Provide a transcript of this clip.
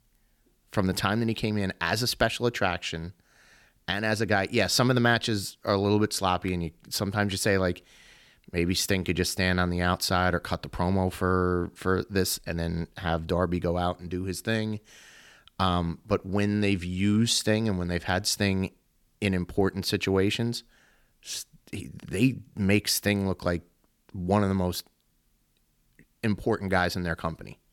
from the time that he came in as a special attraction and as a guy. Yeah, some of the matches are a little bit sloppy, and you sometimes you say like, maybe Sting could just stand on the outside or cut the promo for for this and then have Darby go out and do his thing. Um, but when they've used Sting and when they've had Sting in important situations, St- they make Sting look like one of the most important guys in their company.